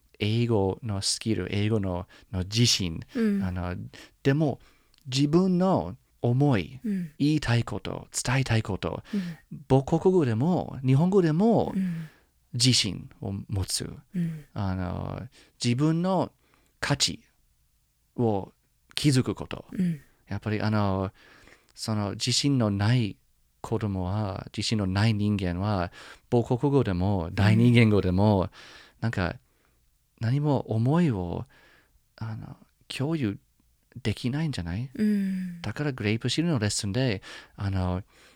うん、英語のスキル、英語の,の自信、うん。でも自分の思い、うん、言いたいこと伝えたいこと、うん、母国語でも日本語でも、うん、自信を持つ、うん、あの自分の価値を築くこと、うん、やっぱりあのその自信のない子供は自信のない人間は母国語でも第二言語でも何、うん、か何も思いをあの共有できなないいんじゃない、うん、だからグレープシールのレッスンであの